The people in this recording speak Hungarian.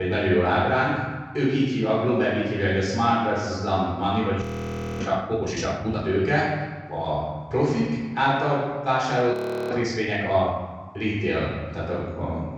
egy nagyon jó ábránk, ők így hív, a Bloomberg így hívja, hogy a smart versus dumb money, vagyis a okos és a buta tőke. a profik által vásárolt részvények, a retail tehát a, a,